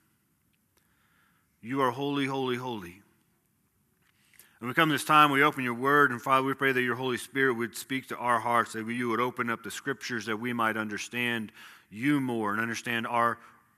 you are holy holy holy when we come to this time, we open your word, and Father, we pray that your Holy Spirit would speak to our hearts, that we, you would open up the scriptures that we might understand you more and understand our